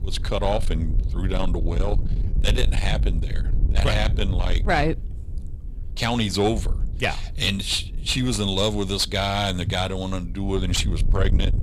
was cut off and threw down the well that didn't happen there that right. happened like right counties over yeah, And she, she was in love with this guy and the guy did not want to do it. And she was pregnant